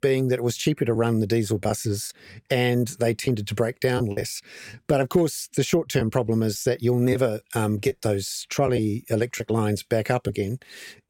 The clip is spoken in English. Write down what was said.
being that it was cheaper to run the diesel buses, and they tended to break down less. But of course, the short term problem is that you'll never um, get those trolley electric lines back up again,